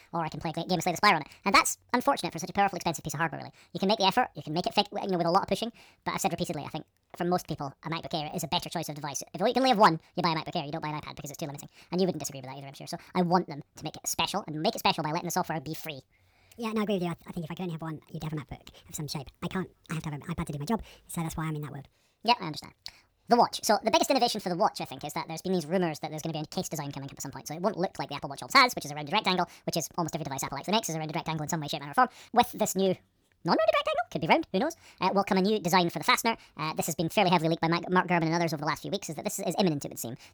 or I can play a game of Slay the Spire on it, and that's. Unfortunate for such a powerful, expensive piece of hardware, really. You can make the effort, you can make it fake, you know, with a lot of pushing, but I've said repeatedly, I think for most people, a MacBook Air is a better choice of device. If you can only have one, you buy a MacBook Air. You don't buy an iPad because it's too limiting. And you wouldn't disagree with that either, I'm sure. So I want them to make it special and make it special by letting the software be free. Yeah, no, I agree with you. I, th- I think if I could only have one, you'd have a MacBook of some shape. I can't. I have to have an iPad to do my job, so that's why I'm in that world. Yep, yeah, I understand. The watch. So the biggest innovation for the watch, I think, is that there's been these rumours that there's going to be a case design coming up at some point. So it won't look like the Apple Watch always has, which is a rounded rectangle, which is almost every device Apple actually makes is a rounded rectangle in some way, shape, manner, or form. With this new non-rounded rectangle, could be round, who knows. Uh, will come a new design for the fastener. Uh, this has been fairly heavily leaked by mark gerben and others over the last few weeks, is that this is imminent, it would seem.